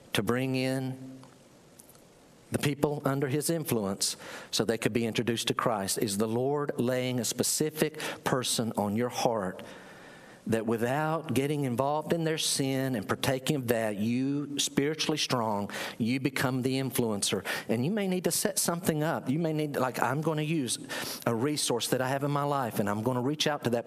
to bring in the people under his influence? So, they could be introduced to Christ. Is the Lord laying a specific person on your heart that without getting involved in their sin and partaking of that, you spiritually strong, you become the influencer? And you may need to set something up. You may need, like, I'm going to use a resource that I have in my life and I'm going to reach out to that